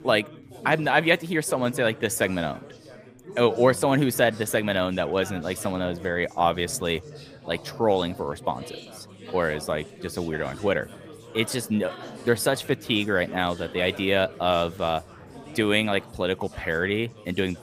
Like, I've, not, I've yet to hear someone say, like, this segment owned, oh, or someone who said the segment owned that wasn't like someone that was very obviously like trolling for responses or is like just a weirdo on Twitter. It's just no. There's such fatigue right now that the idea of uh, doing like political parody and doing